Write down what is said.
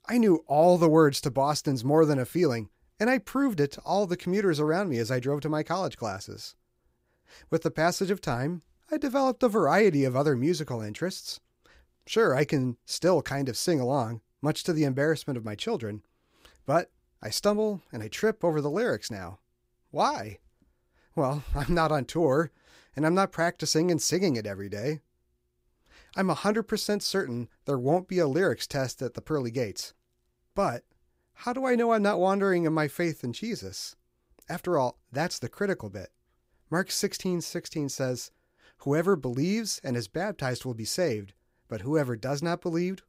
I knew all the words to Boston's more than a feeling, and I proved it to all the commuters around me as I drove to my college classes. With the passage of time, I developed a variety of other musical interests. Sure, I can still kind of sing along, much to the embarrassment of my children, but I stumble and I trip over the lyrics now. Why? Well, I'm not on tour, and I'm not practicing and singing it every day i'm a hundred percent certain there won't be a lyrics test at the pearly gates but how do i know i'm not wandering in my faith in jesus after all that's the critical bit mark sixteen sixteen says whoever believes and is baptized will be saved but whoever does not believe